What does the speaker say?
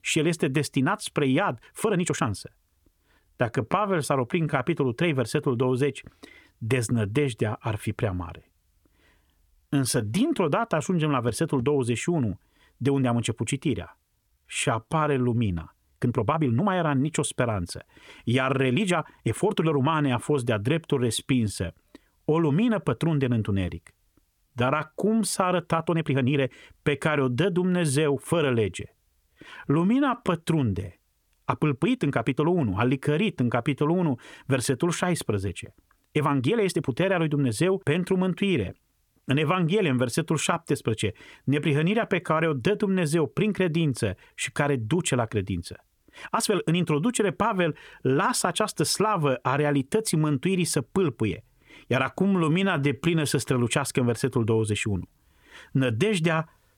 și el este destinat spre iad, fără nicio șansă. Dacă Pavel s-ar opri în capitolul 3, versetul 20, deznădejdea ar fi prea mare. Însă, dintr-o dată, ajungem la versetul 21, de unde am început citirea. Și apare lumina, când probabil nu mai era nicio speranță. Iar religia eforturilor umane a fost de-a dreptul respinsă. O lumină pătrunde în întuneric. Dar acum s-a arătat o neprihănire pe care o dă Dumnezeu fără lege. Lumina pătrunde, a pâlpuit în capitolul 1, a licărit în capitolul 1, versetul 16. Evanghelia este puterea lui Dumnezeu pentru mântuire. În Evanghelie, în versetul 17, neprihănirea pe care o dă Dumnezeu prin credință și care duce la credință. Astfel, în introducere, Pavel lasă această slavă a realității mântuirii să pâlpâie, iar acum lumina de plină să strălucească în versetul 21. Nădejdea